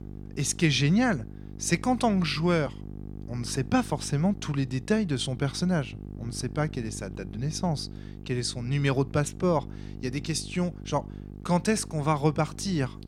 Et ce qui est génial, c'est qu'en tant que joueur, on ne sait pas forcément tous les détails de son personnage. On ne sait pas quelle est sa date de naissance, quel est son numéro de passeport. Il y a des questions, genre, quand est-ce qu'on va repartir